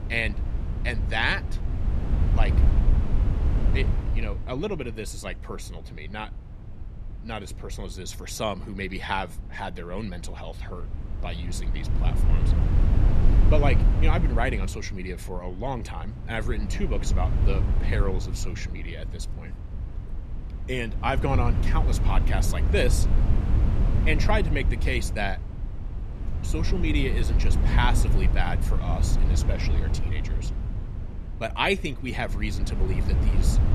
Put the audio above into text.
and and that like it you know a little bit of this is like personal to me not not as personal as it is for some who maybe have had their own mental health hurt by using these platforms but like you know i've been writing on social media for a long time and i've written two books about the perils of social media at this point and i've gone on countless podcasts like this and tried to make the case that social media isn't just passively bad for us and especially our teenagers but i think we have reason to believe that these